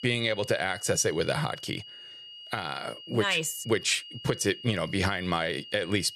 being able to access it with a hotkey. Uh, which, nice. which puts it, you know, behind my at least